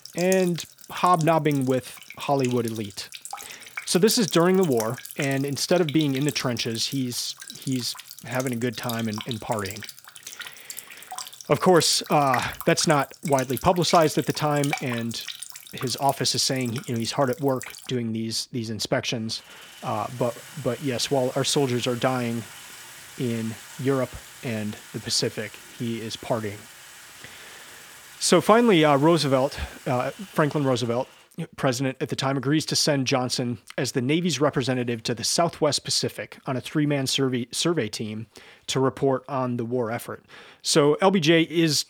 and. Hobnobbing with Hollywood elite. So this is during the war, and instead of being in the trenches, he's he's having a good time and, and partying. Of course, uh, that's not widely publicized at the time, and his office is saying, you know, he's hard at work doing these these inspections. Uh, but but yes, while our soldiers are dying in Europe and the Pacific, he is partying. So finally, uh, Roosevelt, uh, Franklin Roosevelt, president at the time, agrees to send Johnson as the Navy's representative to the Southwest Pacific on a three man survey, survey team to report on the war effort. So LBJ is